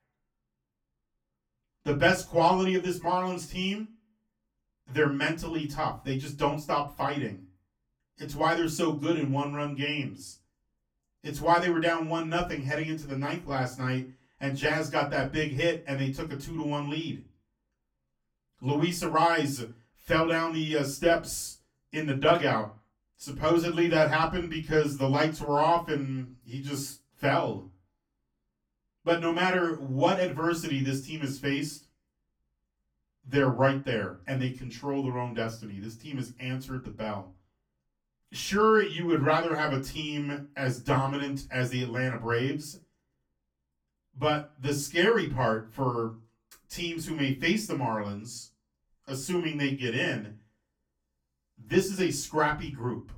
the best quality of this marlins team, they're mentally tough. they just don't stop fighting. it's why they're so good in one-run games. it's why they were down one-nothing heading into the ninth last night, and jazz got that big hit and they took a two-to-one lead. Luis rise fell down the uh, steps in the dugout. Supposedly, that happened because the lights were off and he just fell. But no matter what adversity this team has faced, they're right there and they control their own destiny. This team has answered the bell. Sure, you would rather have a team as dominant as the Atlanta Braves. But the scary part for teams who may face the Marlins, assuming they get in, this is a scrappy group.